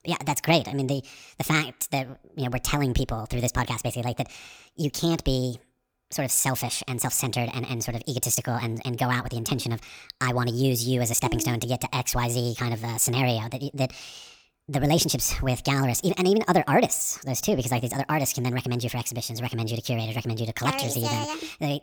yeah that's great i mean the the fact that you know we're telling people through this podcast basically like that you can't be sort of selfish and self-centered and and sort of egotistical and and go out with the intention of i want to use you as a stepping mm-hmm. stone to get to xyz kind of scenario that you, that the relationships with gallerists, even and even other artists, those too, because like these other artists can then recommend you for exhibitions, recommend you to curators, recommend you to collectors. Galleries, even yeah, yeah. The,